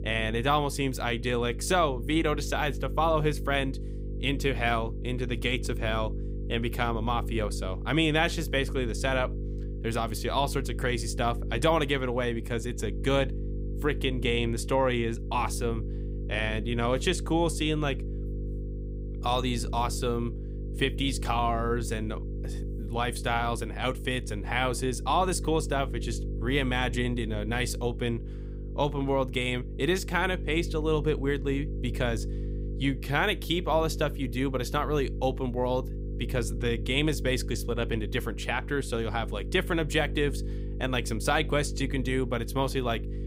And it almost seems idyllic. So Vito decides to follow his friend into hell, into the gates of hell, and become a mafioso. I mean, that's just basically the setup. There's obviously all sorts of crazy stuff. I don't want to give it away because it's a good freaking game. The story is awesome. And, you know, it's just cool seeing like, all these awesome 50s cars and lifestyles and outfits and houses all this cool stuff it's just reimagined in a nice open open world game it is kind of paced a little bit weirdly because you kind of keep all the stuff you do but it's not really open world because the game is basically split up into different chapters so you'll have like different objectives and like some side quests you can do but it's mostly like